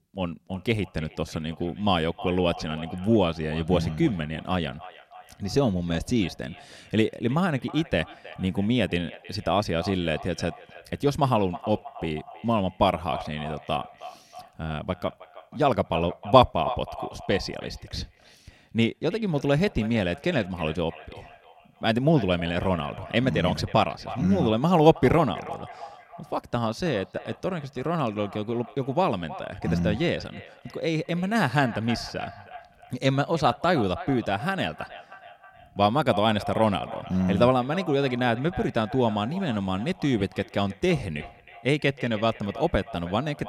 on, on, kehittänyt tuossa niin maajoukkueen luotsina niin vuosien ja vuosikymmenien ajan. Niin se on mun mielestä siisteen. Eli, eli mä ainakin ite niin mietin sitä asiaa silleen, että, että, että jos mä haluan oppia maailman parhaaksi, niin, niin tota, vaikka jalkapallon vapaapotku spesialistiksi, niin jotenkin mulla tulee heti mieleen, että keneltä mä haluaisin oppia. Mä en tiedä, mulla tulee mieleen Ronaldo. En mä tiedä, mm. onko se paras. Mm. Mulla tulee, mä haluan oppia Ronaldolta. Mutta faktahan on se, että, että todennäköisesti Ronaldo on joku, joku valmentaja, ketä mm. sitä on jeesannut. Mutta kun ei, en mä näe häntä missään, niin en mä osaa tajuta pyytää häneltä, vaan mä Ronaldo. aina sitä Ronaldoa. Mm. Eli tavallaan mä niinku jotenkin näen, että me pyritään tuomaan nimenomaan ne tyypit, ketkä on tehnyt, ei ketkä ne on välttämättä opettanut, vaan ne,